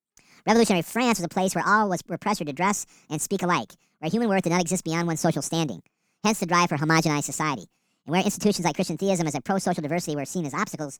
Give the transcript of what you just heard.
Revolutionary France was a place where all was, were pressured to dress and speak alike, where human worth did not exist beyond one's social standing, hence the drive for a homogenized society, and where institutions like Christian theism as a pro social diversity were seen as obstacles,